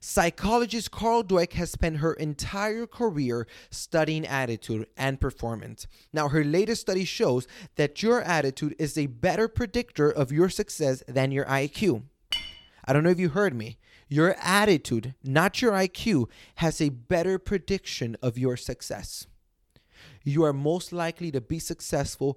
Psychologist Carl Dweck has spent her entire career studying attitude and performance. Now, her latest study shows that your attitude is a better predictor of your success than your IQ. I don't know if you heard me. Your attitude, not your IQ, has a better prediction of your success. You are most likely to be successful